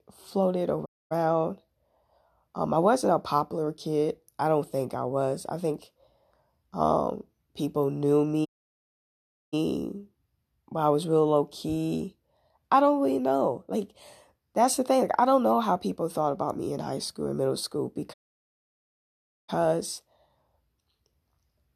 floated around. Um, I wasn't a popular kid. I don't think I was. I think um people knew me but I was real low key. I don't really know. Like that's the thing. Like, I don't know how people thought about me in high school and middle school because